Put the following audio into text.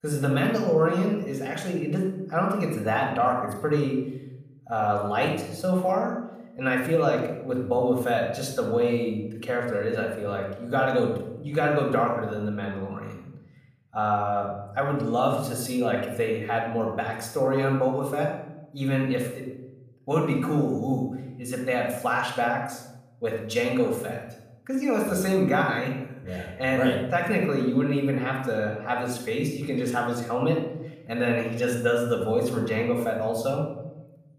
the Mandalorian is actually it just, I don't think it's that dark. It's pretty uh, light so far, and I feel like with Boba Fett, just the way the character is, I feel like you got to go, you got to go darker than the Mandalorian. Uh, I would love to see like if they had more backstory on Boba Fett. Even if the, what would be cool, ooh, is if they had flashbacks with Django Fett. Cause you know it's the same guy, yeah, and right. technically you wouldn't even have to have his face. You can just have his helmet, and then he just does the voice for Django Fett Also,